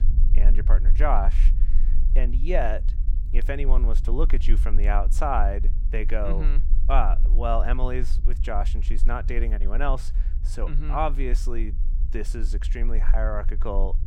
and your partner Josh, And yet, if anyone was to look at you from the outside, they go, mm-hmm. ah, well, Emily's with Josh, and she's not dating anyone else, so mm-hmm. obviously this is extremely hierarchical